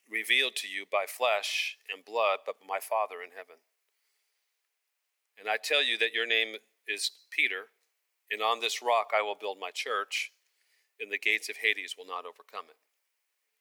revealed to you by flesh and blood, but my Father in heaven. And I tell you that your name is Peter, and on this rock I will build my church, and the gates of Hades will not overcome it.